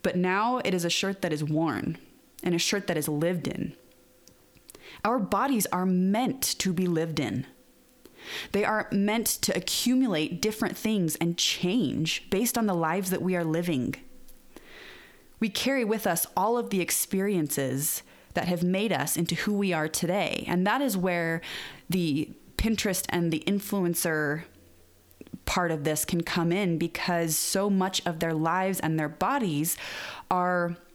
but now it is a shirt that is worn and a shirt that is lived in. Our bodies are meant to be lived in. They are meant to accumulate different things and change based on the lives that we are living. We carry with us all of the experiences that have made us into who we are today. And that is where the Pinterest and the influencer part of this can come in because so much of their lives and their bodies are